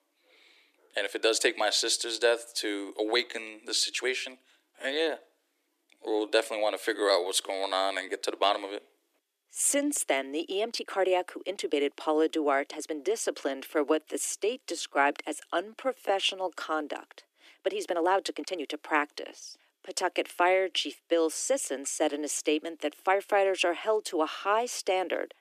And if it does take my sister's death to awaken the situation, I mean, yeah, we'll definitely want to figure out what's going on and get to the bottom of it. Since then, the EMT cardiac who intubated Paula Duarte has been disciplined for what the state described as unprofessional conduct, but he's been allowed to continue to practice. Pawtucket Fire Chief Bill Sisson said in a statement that firefighters are held to a high standard